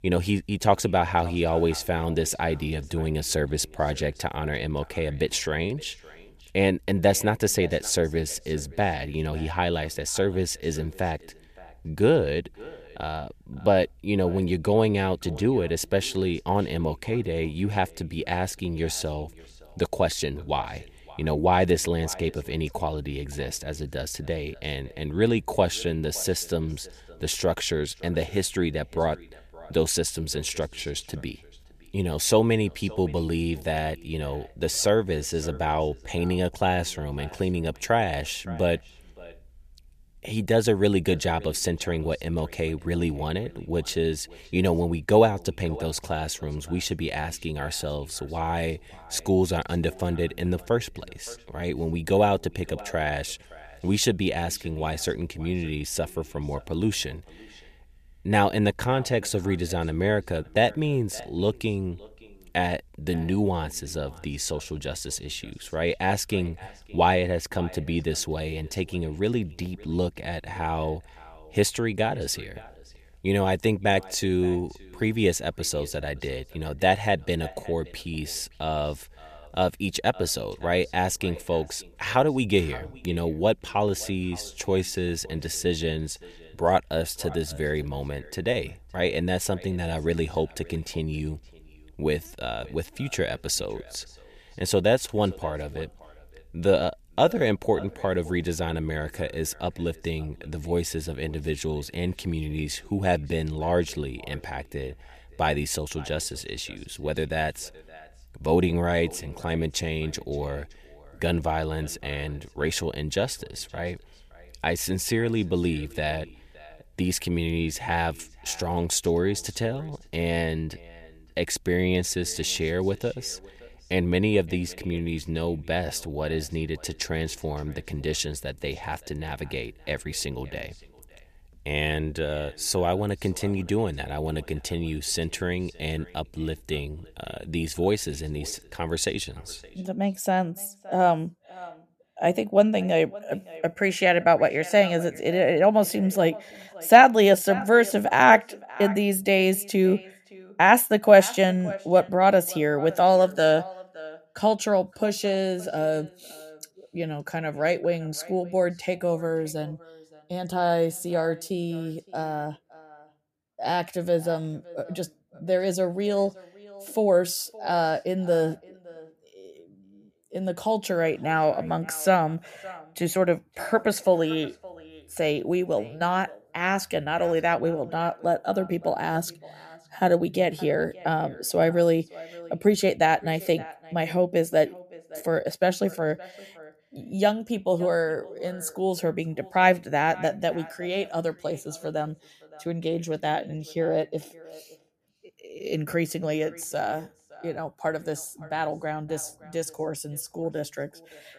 you know he he talks about how he always found this idea of doing a service project to honor MOK a bit strange and and that's not to say that service is bad you know he highlights that service is in fact good uh, but, you know, when you're going out to do it, especially on MLK Day, you have to be asking yourself the question, why? You know, why this landscape of inequality exists as it does today, and, and really question the systems, the structures, and the history that brought those systems and structures to be. You know, so many people believe that, you know, the service is about painting a classroom and cleaning up trash, but. He does a really good job of centering what MLK really wanted, which is, you know, when we go out to paint those classrooms, we should be asking ourselves why schools are underfunded in the first place, right? When we go out to pick up trash, we should be asking why certain communities suffer from more pollution. Now, in the context of Redesign America, that means looking at the nuances of these social justice issues, right? Asking, why it has come to be this way, and taking a really deep look at how history got us here. You know, I think back to previous episodes that I did. You know, that had been a core piece of of each episode, right? Asking folks, how did we get here? You know, what policies, choices, and decisions brought us to this very moment today, right? And that's something that I really hope to continue with uh, with future episodes, and so that's one part of it. The other important part of Redesign America is uplifting the voices of individuals and communities who have been largely impacted by these social justice issues, whether that's voting rights and climate change or gun violence and racial injustice, right? I sincerely believe that these communities have strong stories to tell and experiences to share with us. And many of these communities know best what is needed to transform the conditions that they have to navigate every single day, and uh, so I want to continue doing that. I want to continue centering and uplifting uh, these voices in these conversations. That makes sense. Um, I think one thing I I appreciate about what you're saying is it—it almost seems like, sadly, a subversive act in these days to ask the question, "What brought us here?" With all of the cultural pushes of you know kind of right-wing school board takeovers and anti-crt uh, activism just there is a real force uh, in the in the culture right now amongst some to sort of purposefully say we will not ask and not only that we will not let other people ask how do we get here um, so i really appreciate that and i think my hope is that for especially for young people who are in schools who are being deprived of that, that, that we create other places for them to engage with that and hear it if increasingly it's uh, you know part of this battleground dis- discourse in school districts.